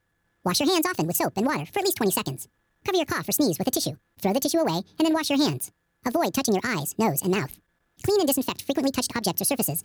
Wash your hands often with soap and water for at least 20 seconds. Cover your cough or sneeze with a tissue. Throw the tissue away and then wash your hands. Avoid touching your eyes, nose, and mouth. Clean and disinfect frequently touched objects or surfaces